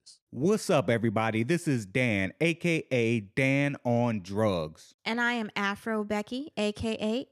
What's up, everybody? This is Dan, AKA Dan on Drugs. And I am Afro Becky, AKA